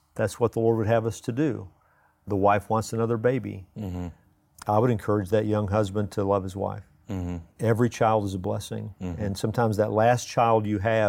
that's what the Lord would have us to do. The wife wants another baby. Mm-hmm. I would encourage that young husband to love his wife. Mm-hmm. every child is a blessing mm-hmm. and sometimes that last child you